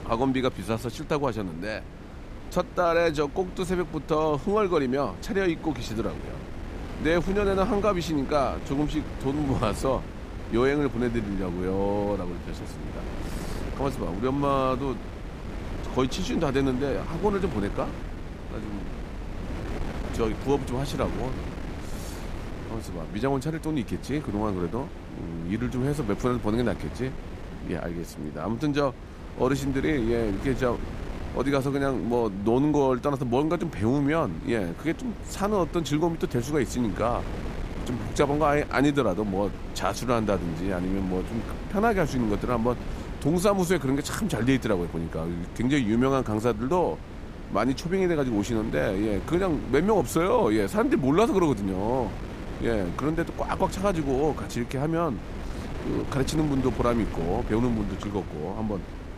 학원비가 비싸서 싫다고 하셨는데 첫 달에 저 꼭두새벽부터 흥얼거리며 차려입고 계시더라고요. 내 후년에는 한갑이시니까 조금씩 돈 모아서 여행을 보내드리려고요라고 이렇게 하셨습니다 가만있어 봐 우리 엄마도 거의 (70년) 다 됐는데 학원을 좀 보낼까 좀 저기 부업을 좀 하시라고 가만있어 봐 미장원 차릴 돈이 있겠지 그동안 그래도 음, 일을 좀 해서 몇 분에서 버는게 낫겠지 예 알겠습니다 아무튼 저 어르신들이 예 이렇게 저 어디 가서 그냥 뭐 노는 걸떠나서 뭔가 좀 배우면 예 그게 좀 사는 어떤 즐거움이 또될 수가 있으니까 좀 복잡한 거 아니더라도 뭐 자수를 한다든지 아니면 뭐좀 편하게 할수 있는 것들을 한번 동사무소에 그런 게참잘돼 있더라고요 보니까 굉장히 유명한 강사들도 많이 초빙이 돼 가지고 오시는데 예 그냥 몇명 없어요 예 사람들이 몰라서 그러거든요 예 그런데도 꽉꽉 차 가지고 같이 이렇게 하면 그 가르치는 분도 보람이 있고 배우는 분도 즐겁고 한번